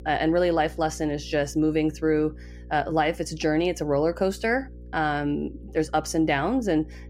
uh, and really life lesson is just moving through uh, life. It's a journey. It's a roller coaster. Um, there's ups and downs, and